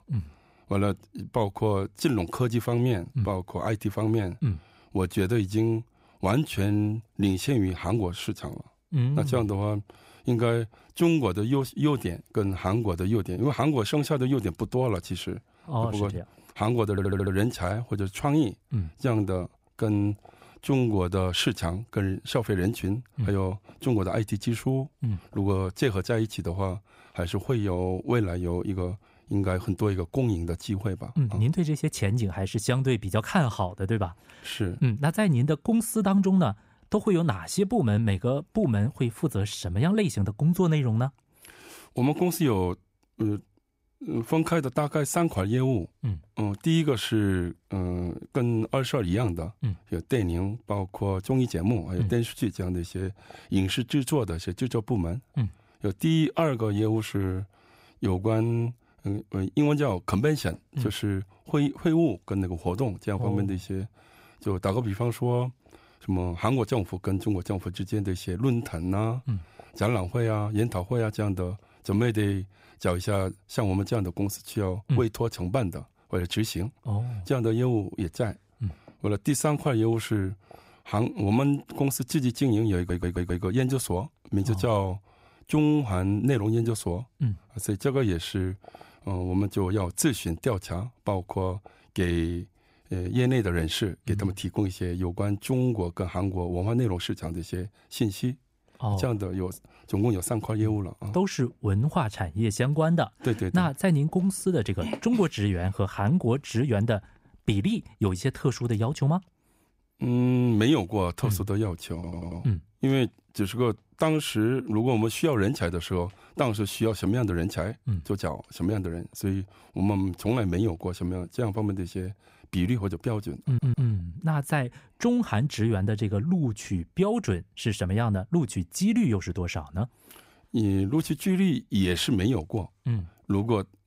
，完了，包括金融科技方面，包括 IT 方面，嗯，我觉得已经完全领先于韩国市场了。嗯，那这样的话，应该中国的优优点跟韩国的优点，因为韩国剩下的优点不多了。其实，哦，是韩国的人才或者创意，嗯，这样的跟。中国的市场跟消费人群，还有中国的 IT 技术，嗯，如果结合在一起的话，还是会有未来有一个应该很多一个共赢的机会吧。嗯，您对这些前景还是相对比较看好的，对吧？是，嗯，那在您的公司当中呢，都会有哪些部门？每个部门会负责什么样类型的工作内容呢？我们公司有，呃。嗯，分开的大概三款业务。嗯，嗯，第一个是嗯，跟二十二一样的，嗯，有电影，包括综艺节目，还有电视剧这样的一些影视制作的一些制作部门。嗯，有第二个业务是有关嗯嗯，英文叫 Convention，就是会会务跟那个活动这样方面的一些。就打个比方说，什么韩国政府跟中国政府之间的一些论坛啊，嗯、展览会啊，研讨会啊这样的。怎么也得找一下像我们这样的公司需要委托承办的或者执行哦、嗯，这样的业务也在。嗯、哦，为了第三块业务是，行、嗯，我们公司自己经营有一个研究所，名字叫中韩内容研究所。嗯、哦，所以这个也是，嗯、呃，我们就要咨询调查，包括给呃业内的人士给他们提供一些有关中国跟韩国文化内容市场的一些信息。哦，这样的有、哦、总共有三块业务了、啊、都是文化产业相关的。对,对对，那在您公司的这个中国职员和韩国职员的比例有一些特殊的要求吗？嗯，没有过特殊的要求。嗯，嗯因为只是个。当时如果我们需要人才的时候，当时需要什么样的人才，就找什么样的人，嗯、所以我们从来没有过什么样这样方面的一些比例或者标准。嗯，那在中韩职员的这个录取标准是什么样的？录取几率又是多少呢？你录取几率也是没有过。嗯，如果嗯